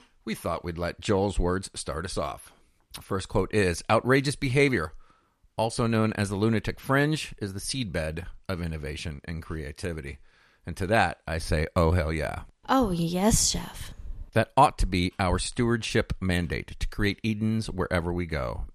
we thought we'd let Joel's words start us off. The first quote is outrageous behavior, also known as the lunatic fringe, is the seedbed of innovation and creativity. And to that, I say, oh, hell yeah. Oh, yes, Jeff. That ought to be our stewardship mandate to create Edens wherever we go.